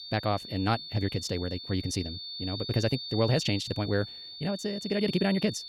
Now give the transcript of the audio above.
back off and not have your kids stay where they where you can see them. You know, but because I think the world has changed to the point where, you know, it's a, it's a good idea to keep an eye on your kids.